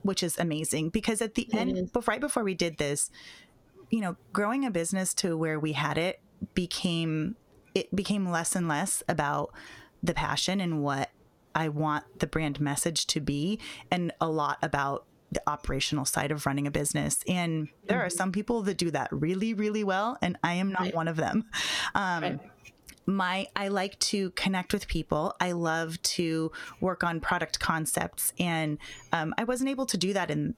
which is amazing because at the it end b- right before we did this, you know growing a business to where we had it became it became less and less about the passion and what I want the brand message to be and a lot about, the operational side of running a business, and there are some people that do that really, really well, and I am not right. one of them. Um, right. My, I like to connect with people. I love to work on product concepts, and um, I wasn't able to do that in